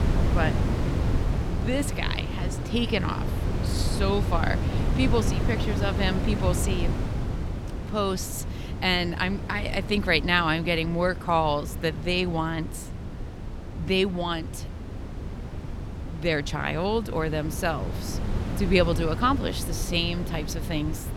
But this guy has taken off so far. People see pictures of him. People see posts, and I'm I, I think right now I'm getting more calls that they want they want their child or themselves mm. to be able to accomplish the same types of things